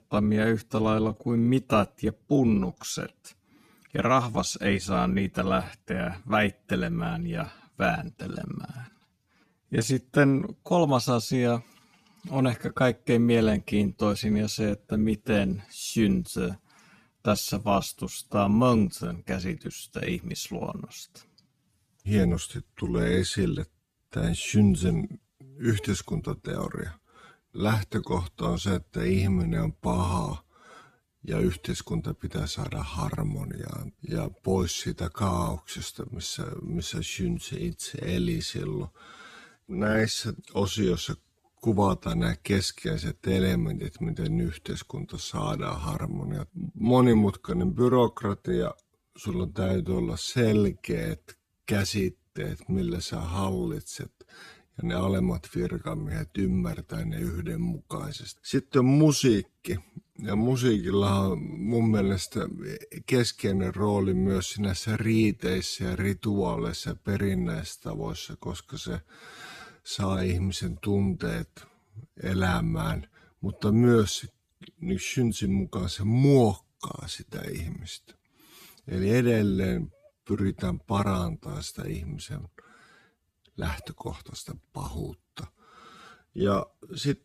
yhtä lailla kuin mitat ja punnukset. Ja rahvas ei saa niitä lähteä väittelemään ja vääntelemään. Ja sitten kolmas asia on ehkä kaikkein mielenkiintoisin ja se, että miten Syntse tässä vastustaa Mönkön käsitystä ihmisluonnosta. Hienosti tulee esille. Tämä synsen yhteiskuntateoria. Lähtökohta on se, että ihminen on paha ja yhteiskunta pitää saada harmoniaan ja pois siitä kaauksesta, missä synse missä itse eli silloin. Näissä osioissa kuvataan nämä keskeiset elementit, miten yhteiskunta saadaan harmoniaan. Monimutkainen byrokratia, sulla täytyy olla selkeät käsitteet, millä sä hallitset ja ne alemmat virkamiehet ymmärtää ne yhdenmukaisesti. Sitten on musiikki ja musiikilla on mun mielestä keskeinen rooli myös siinä näissä riiteissä ja rituaaleissa perinnäisissä voissa, koska se saa ihmisen tunteet elämään, mutta myös niin synsin mukaan se muokkaa sitä ihmistä. Eli edelleen pyritään parantamaan sitä ihmisen lähtökohtaista pahuutta. Ja